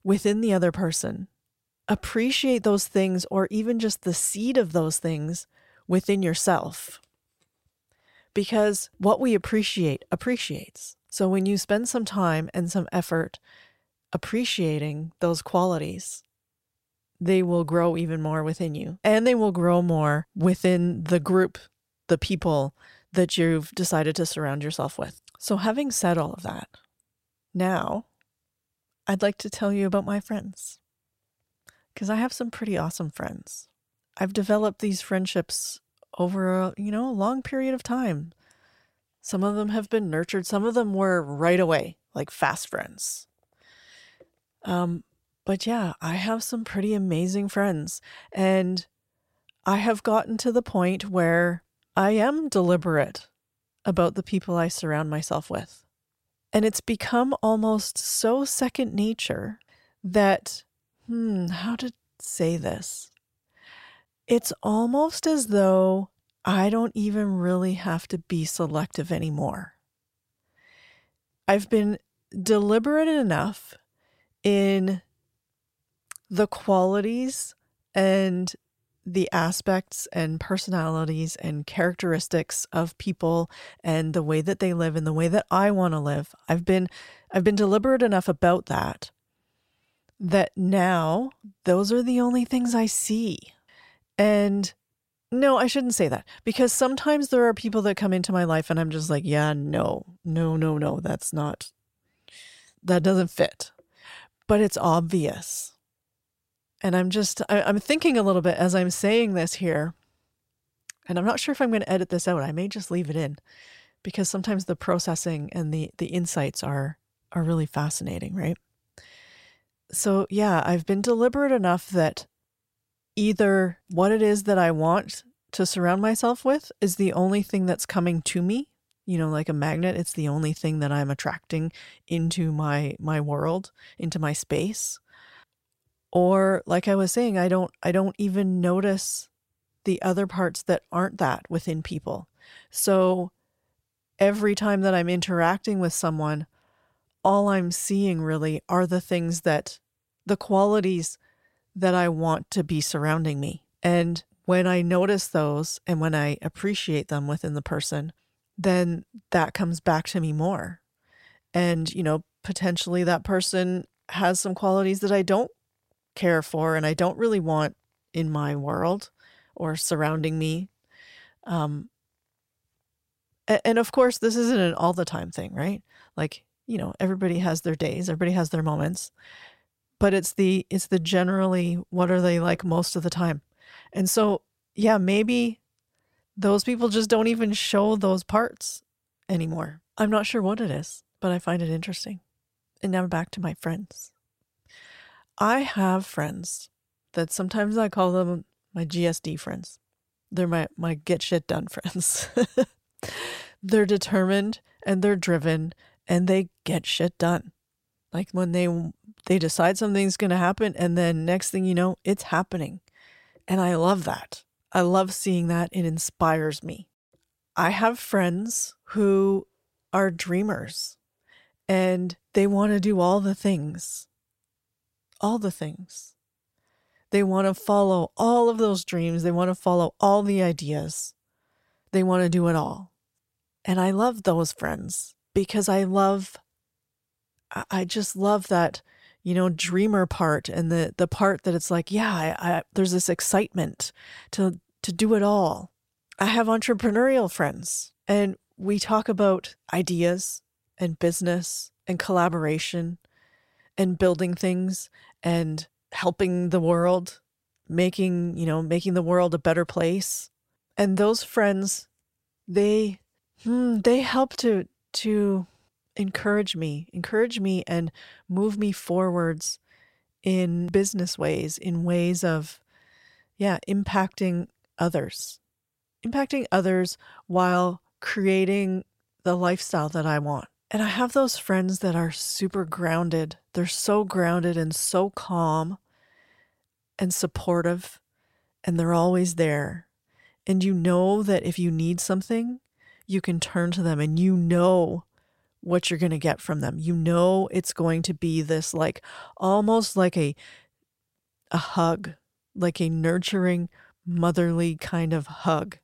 within the other person. Appreciate those things, or even just the seed of those things within yourself. Because what we appreciate appreciates. So, when you spend some time and some effort appreciating those qualities, they will grow even more within you. And they will grow more within the group, the people that you've decided to surround yourself with. So, having said all of that, now, I'd like to tell you about my friends. Cuz I have some pretty awesome friends. I've developed these friendships over, a, you know, a long period of time. Some of them have been nurtured, some of them were right away, like fast friends. Um, but yeah, I have some pretty amazing friends and I have gotten to the point where I am deliberate about the people I surround myself with. And it's become almost so second nature that, hmm, how to say this? It's almost as though I don't even really have to be selective anymore. I've been deliberate enough in the qualities and the aspects and personalities and characteristics of people and the way that they live and the way that I want to live I've been I've been deliberate enough about that that now those are the only things I see and no I shouldn't say that because sometimes there are people that come into my life and I'm just like yeah no no no no that's not that doesn't fit but it's obvious and i'm just I, i'm thinking a little bit as i'm saying this here and i'm not sure if i'm going to edit this out i may just leave it in because sometimes the processing and the the insights are are really fascinating right so yeah i've been deliberate enough that either what it is that i want to surround myself with is the only thing that's coming to me you know like a magnet it's the only thing that i'm attracting into my my world into my space or like i was saying i don't i don't even notice the other parts that aren't that within people so every time that i'm interacting with someone all i'm seeing really are the things that the qualities that i want to be surrounding me and when i notice those and when i appreciate them within the person then that comes back to me more and you know potentially that person has some qualities that i don't Care for and I don't really want in my world or surrounding me. Um, and of course, this isn't an all the time thing, right? Like you know, everybody has their days, everybody has their moments. But it's the it's the generally what are they like most of the time? And so yeah, maybe those people just don't even show those parts anymore. I'm not sure what it is, but I find it interesting. And now back to my friends. I have friends that sometimes I call them my GSD friends. They're my my get shit done friends. they're determined and they're driven and they get shit done. like when they they decide something's gonna happen and then next thing you know it's happening. and I love that. I love seeing that it inspires me. I have friends who are dreamers and they want to do all the things all the things they want to follow all of those dreams they want to follow all the ideas they want to do it all and i love those friends because i love i just love that you know dreamer part and the the part that it's like yeah i, I there's this excitement to to do it all i have entrepreneurial friends and we talk about ideas and business and collaboration and building things and helping the world making you know making the world a better place and those friends they they help to to encourage me encourage me and move me forwards in business ways in ways of yeah impacting others impacting others while creating the lifestyle that i want and I have those friends that are super grounded. They're so grounded and so calm and supportive and they're always there. And you know that if you need something, you can turn to them and you know what you're going to get from them. You know it's going to be this like almost like a a hug, like a nurturing, motherly kind of hug